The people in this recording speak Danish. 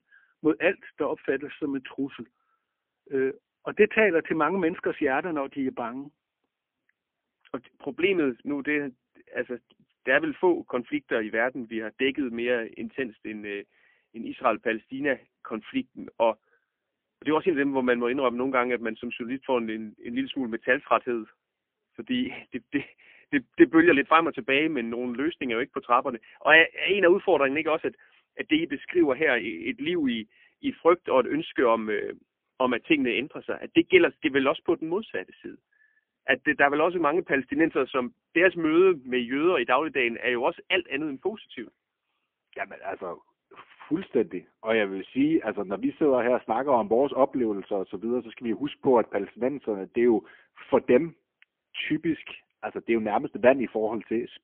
mod alt, der opfattes som en trussel. Og det taler til mange menneskers hjerter, når de er bange. Og problemet nu, det er, altså, der er vel få konflikter i verden, vi har dækket mere intenst end, en Israel-Palæstina-konflikten. Og, og det er også en af dem, hvor man må indrømme nogle gange, at man som journalist får en, en lille smule metaltræthed, Fordi det, det, det, det bølger lidt frem og tilbage, men nogle løsninger er jo ikke på trapperne. Og er, er en af udfordringerne ikke også, at, at det I beskriver her, et liv i, i frygt og et ønske om, øh, om, at tingene ændrer sig, at det gælder det vel også på den modsatte side? At det, der er vel også mange palæstinensere, som deres møde med jøder i dagligdagen er jo også alt andet end positivt. Jamen altså. Fuldstændig. Og jeg vil sige, altså, når vi sidder her og snakker om vores oplevelser osv., så, videre, så skal vi huske på, at palæstinenserne, det er jo for dem typisk, altså det er jo nærmest vand i forhold til,